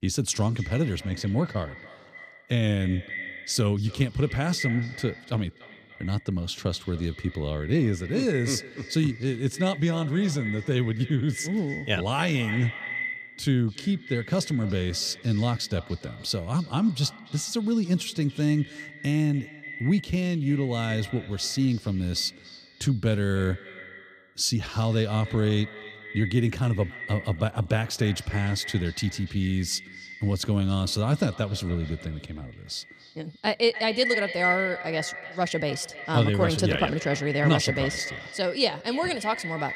he said strong competitors makes him work hard and so you can't put it past them to i mean they're not the most trustworthy of people already as it is so you, it, it's not beyond reason that they would use Ooh. lying to keep their customer base in lockstep with them. So, I'm, I'm just, this is a really interesting thing. And we can utilize what we're seeing from this to better see how they operate. You're getting kind of a, a, a backstage pass to their TTPs and what's going on. So, I thought that was a really good thing that came out of this. Yeah. I, it, I did look it up. They are, I guess, Russia based, um, according Russia? to yeah, the Department yeah. of Treasury. They're Russia surprised. based, yeah. So yeah, and we're going to talk some more about